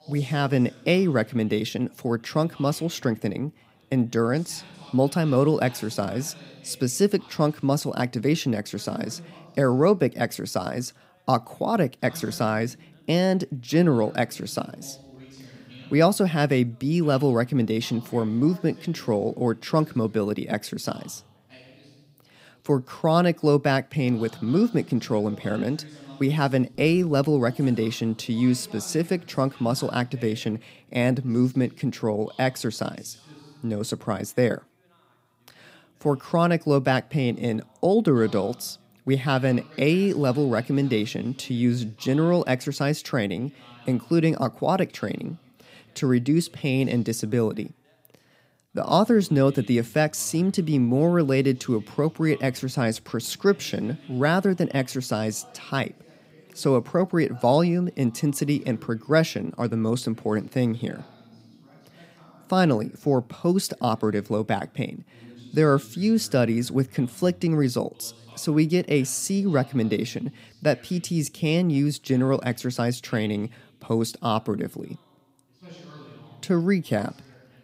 we have an A recommendation for trunk muscle strengthening, endurance, multimodal exercise, specific trunk muscle activation exercise, aerobic exercise, aquatic exercise. And general exercise. We also have a B level recommendation for movement control or trunk mobility exercise. For chronic low back pain with movement control impairment, we have an A level recommendation to use specific trunk muscle activation and movement control exercise. No surprise there. For chronic low back pain in older adults, we have an A level recommendation to use general exercise training, including aquatic training, to reduce pain and disability. The authors note that the effects seem to be more related to appropriate exercise prescription rather than exercise type, so, appropriate volume, intensity, and progression are the most important thing here. Finally, for post operative low back pain, there are few studies with conflicting results. So, we get a C recommendation that PTs can use general exercise training post operatively. To recap,